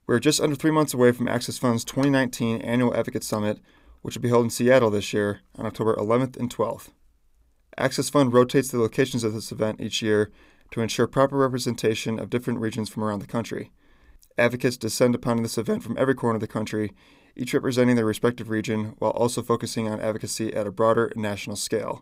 We're just under three months away from Access Fund's 2019 Annual Advocate Summit, which will be held in Seattle this year on October 11th and 12th. Access Fund rotates the locations of this event each year to ensure proper representation of different regions from around the country. Advocates descend upon this event from every corner of the country. Each representing their respective region while also focusing on advocacy at a broader national scale.